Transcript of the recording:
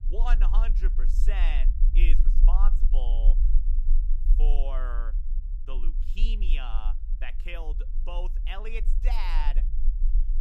100% is responsible for the leukemia that killed both Elliot's dad